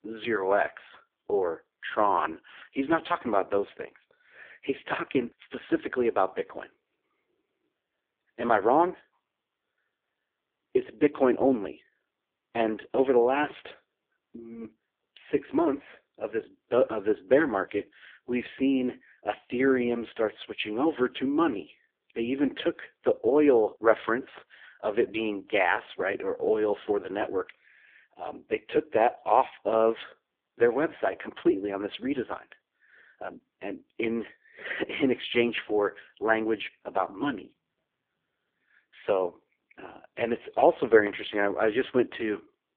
zero X or. Tron. He's not talking about those things. He's talking specifically about Bitcoin. Am I wrong? It's Bitcoin only. And over the last six months of this, of this bear market, we've seen Ethereum start switching over to money. They even took the oil reference of it being gas, right, or oil for the network. Um, they took that off of their website completely on this redesign, um, and in, in exchange for language about money. So, uh, and it's also very interesting. I, I just went to,